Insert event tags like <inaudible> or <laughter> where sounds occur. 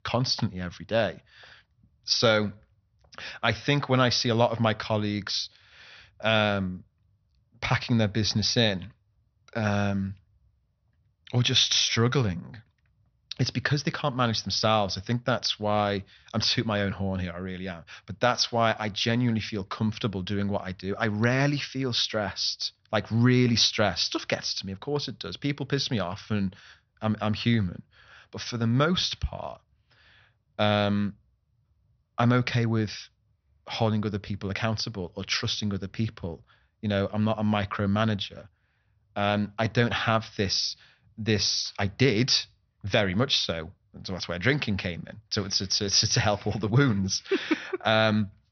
constantly every day. So I think when I see a lot of my colleagues um, packing their business in um, or just struggling. It's because they can't manage themselves. I think that's why, I'm tooting my own horn here, I really am, but that's why I genuinely feel comfortable doing what I do. I rarely feel stressed, like really stressed. Stuff gets to me, of course it does. People piss me off and I'm, I'm human. But for the most part, um, I'm okay with holding other people accountable or trusting other people. You know, I'm not a micromanager. And um, I don't have this, this, I did, very much so, so that's where drinking came in. So it's to, to, to help all the wounds. <laughs> um,